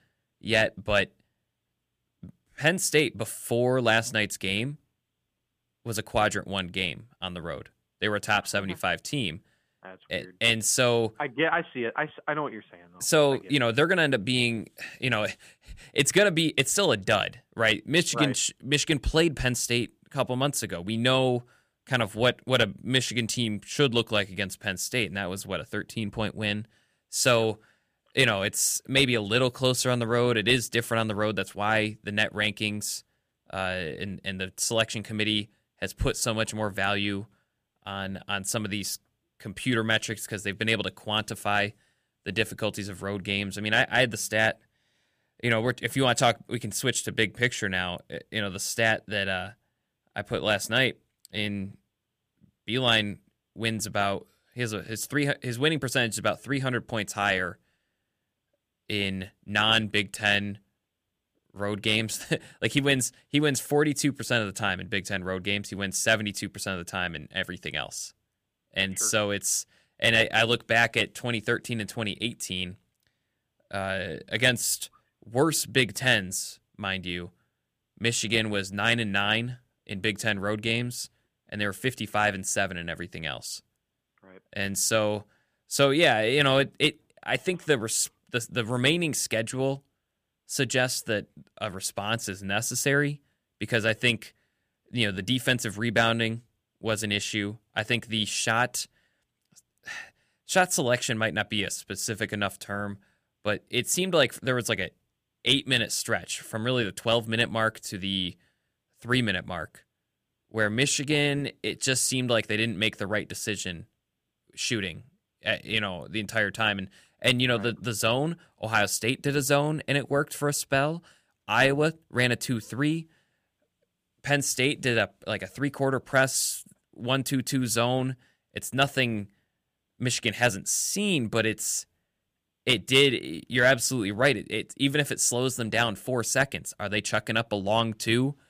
yet, but penn state before last night's game was a quadrant one game on the road they were a top 75 team That's weird. and so i get i see it i, I know what you're saying though so you know it. they're gonna end up being you know it's gonna be it's still a dud right michigan right. michigan played penn state a couple months ago we know kind of what what a michigan team should look like against penn state and that was what a 13 point win so you know, it's maybe a little closer on the road. it is different on the road. that's why the net rankings uh, and, and the selection committee has put so much more value on, on some of these computer metrics because they've been able to quantify the difficulties of road games. i mean, i, I had the stat, you know, we're, if you want to talk, we can switch to big picture now. you know, the stat that uh, i put last night in beeline wins about his, his, his winning percentage is about 300 points higher in non Big Ten road games. like he wins he wins forty two percent of the time in Big Ten road games. He wins seventy two percent of the time in everything else. And sure. so it's and I, I look back at twenty thirteen and twenty eighteen, uh, against worse Big Tens, mind you, Michigan was nine and nine in Big Ten road games and they were fifty five and seven in everything else. Right. And so so yeah, you know it, it I think the response the, the remaining schedule suggests that a response is necessary because I think you know the defensive rebounding was an issue. I think the shot shot selection might not be a specific enough term, but it seemed like there was like an eight minute stretch from really the twelve minute mark to the three minute mark where Michigan it just seemed like they didn't make the right decision shooting at, you know the entire time and. And you know the the zone Ohio State did a zone and it worked for a spell. Iowa ran a two three. Penn State did a like a three quarter press one two two zone. It's nothing Michigan hasn't seen, but it's it did. You're absolutely right. It, it even if it slows them down four seconds, are they chucking up a long two